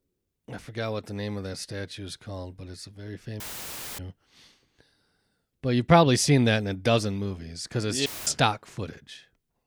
I forgot what the name of that statue is called, but it's a very famous statue. But you've probably seen that in a dozen movies because it's yeah. just stock footage.